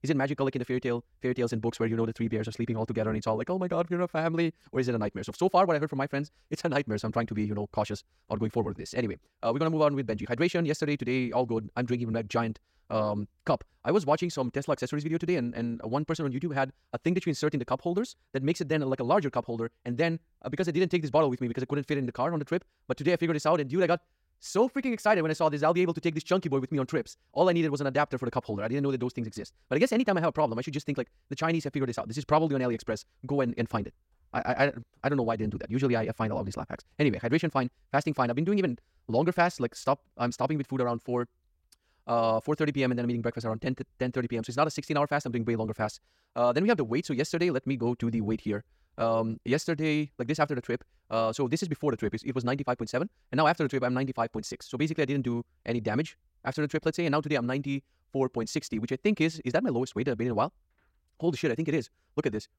Is it magical like in the fairy tale fairy tales and books where you know the three bears are sleeping all together and it's all like, Oh my god, we're a family? Or is it a nightmare? So so far what I heard from my friends, it's a nightmare. So I'm trying to be, you know, cautious about going forward with this. Anyway. Uh, we're going to move on with Benji. Hydration, yesterday, today, all good. I'm drinking from that giant um, cup. I was watching some Tesla accessories video today, and, and one person on YouTube had a thing that you insert in the cup holders that makes it then like a larger cup holder. And then uh, because I didn't take this bottle with me because I couldn't fit it in the car on the trip, but today I figured this out. And dude, I got so freaking excited when I saw this. I'll be able to take this chunky boy with me on trips. All I needed was an adapter for the cup holder. I didn't know that those things exist. But I guess anytime I have a problem, I should just think like the Chinese have figured this out. This is probably on AliExpress. Go and, and find it. I, I I don't know why I didn't do that. Usually I find a lot of these lap hacks. Anyway, hydration fine. Fasting fine. I've been doing even longer fasts. Like stop I'm stopping with food around four uh four thirty p.m. and then I'm eating breakfast around ten to ten thirty p.m. So it's not a sixteen hour fast. I'm doing way longer fasts. Uh, then we have the weight. So yesterday, let me go to the weight here. Um, yesterday, like this after the trip. Uh, so this is before the trip. It's, it was 95.7. And now after the trip, I'm 95.6. So basically, I didn't do any damage after the trip, let's say. And now today, I'm 94.60, which I think is... Is that my lowest weight that I've been in a while? Holy shit, I think it is. Look at this.